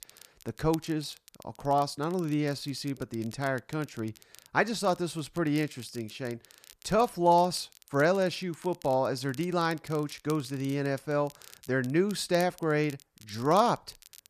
the coaches across not only the SEC but the entire country. I just thought this was pretty interesting, Shane. Tough loss for LSU football as their D-line coach goes to the NFL. Their new staff grade dropped